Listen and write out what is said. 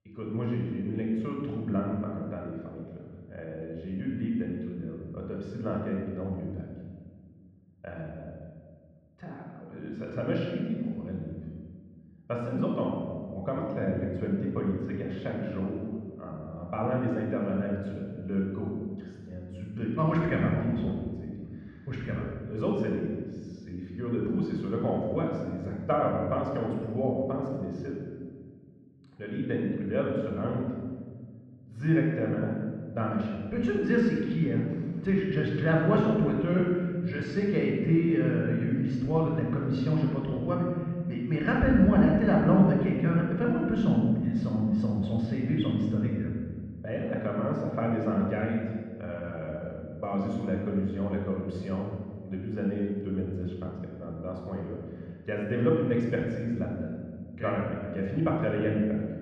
écoute, moi j'ai, j'ai une lecture troublante pendant le temps des fêtes. Là. Euh, j'ai lu le livre d'Annie Trudel, Autopsie de l'enquête bidon de Lupac. Euh... Ça, ça m'a shaké pour vrai le livre. Parce que nous autres, on, on, on commente la, l'actualité politique à chaque jour en, en parlant des intervenants habituels. Le go, Christian, Dubé... Ah, moi, je suis plus capable, Gilbert, on pense, tu sais, pis, Moi, je suis capable. Euh, eux autres, c'est les, c'est les figures de proue, c'est ceux-là qu'on voit. C'est les acteurs. On pense qu'ils ont du pouvoir, on pense qu'ils décident. Le livre d'Annie Trudel, tu rentres directement. Dans ma machine. Peux-tu me dire c'est qui elle? Hein? Je, je, je la vois ouais. sur Twitter. Je sais qu'elle a été. Euh, il y a eu l'histoire là, de la commission, je ne sais pas trop quoi, mais, mais, mais rappelle-moi, elle a été la blonde de quelqu'un. Fais-moi un peu son, son, son, son CV et son historique d'elle. Bien, elle, elle commence à faire des enquêtes euh, basées sur la collusion, la corruption. Au début des années 2010, je pense, dans, dans ce coin-là. Puis elle se développe une expertise là-dedans. Okay. Carrément. Elle a fini par travailler à l'UPAC